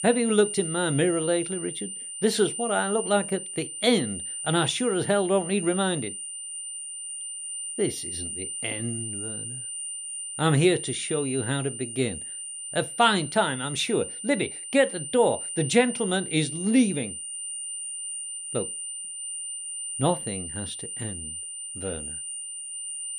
have you looked in my mirror lately, richard? this is what i look like at the end, and i sure as hell don't need reminded. this isn't the end, vernon. i'm here to show you how to begin. A fine time, I'm sure. Libby, get the door. The gentleman is leaving. Look, nothing has to end, Verna.